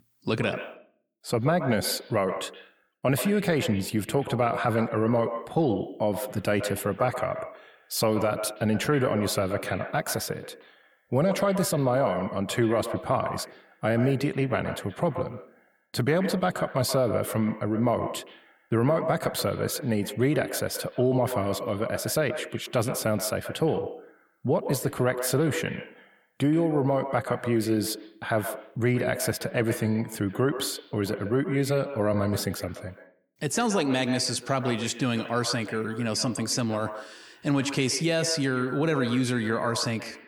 look it up so Magnus wrote on a few occasions you've talked about having a remote pull of the data for a backup. So that an intruder on your server cannot access it. When I tried this on my own on two Raspberry Pis, I immediately ran into a problem. To be able to back up my server from a remote, the remote backup service needs read access to all my files over SSH, which doesn't sound safe at all. What is the correct solution? Do your remote backup users have read access to everything through groups, or is it a root user, or am I missing something? It sounds like Magnus is probably just doing rsync or you know something similar, in which case yes, your, whatever user your rsync